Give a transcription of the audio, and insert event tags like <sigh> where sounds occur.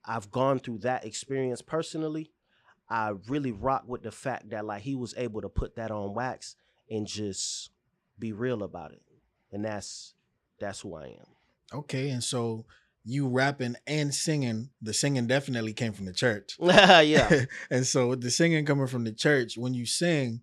I've gone through that experience personally, I really rock with the fact that like, he was able to put that on wax and just be real about it. And that's, that's who I am. Okay. And so you rapping and singing, the singing definitely came from the church. <laughs> yeah. <laughs> and so with the singing coming from the church, when you sing,